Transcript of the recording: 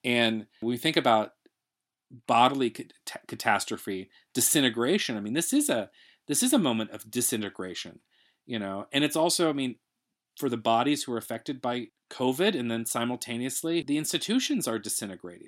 and when we think about bodily c- t- catastrophe disintegration i mean this is a this is a moment of disintegration, you know and it's also i mean for the bodies who are affected by covid and then simultaneously, the institutions are